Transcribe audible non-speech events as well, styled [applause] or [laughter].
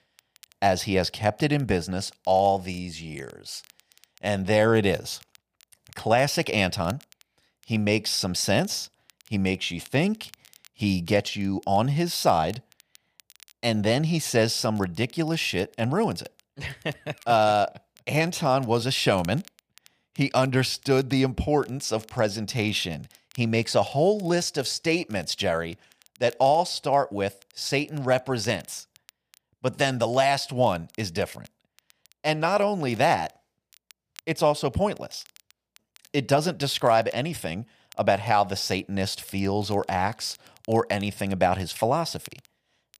as he has kept it in business all these years. And there it is classic Anton. He makes some sense, he makes you think. He gets you on his side, and then he says some ridiculous shit and ruins it. [laughs] uh, Anton was a showman. He understood the importance of presentation. He makes a whole list of statements, Jerry, that all start with Satan represents, but then the last one is different. And not only that, it's also pointless. It doesn't describe anything about how the Satanist feels or acts. Or anything about his philosophy.